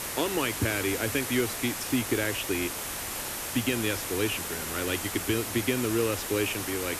unlike Patty, I think the UFC could actually begin the escalation for him. Right, like you could be- begin the real escalation, be